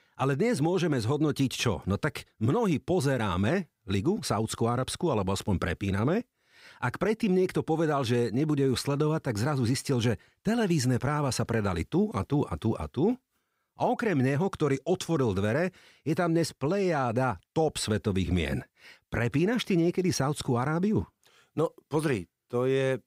ale dnes môžeme zhodnotiť čo? No tak mnohí pozeráme ligu, Saudskú Arabsku, alebo aspoň prepíname, ak predtým niekto povedal, že nebude ju sledovať, tak zrazu zistil, že televízne práva sa predali tu a tu a tu a tu. A okrem neho, ktorý otvoril dvere, je tam dnes plejáda top svetových mien. Prepínaš ty niekedy Saudskú Arábiu? No, pozri, to, je,